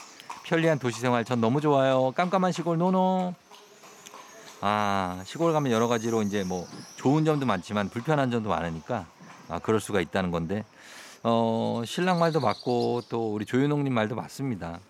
편리한 도시 생활 전 너무 좋아요. 깜깜한 시골, 노노. 아, 시골 가면 여러 가지로 이제 뭐, 좋은 점도 많지만, 불편한 점도 많으니까, 아, 그럴 수가 있다는 건데, 어, 신랑 말도 맞고, 또 우리 조윤홍님 말도 맞습니다.